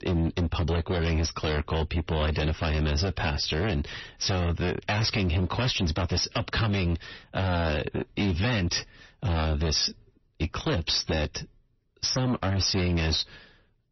in in public, wearing his clerical, people identify him as a pastor, and so the asking him questions about this upcoming uh, event, uh, this eclipse that some are seeing as,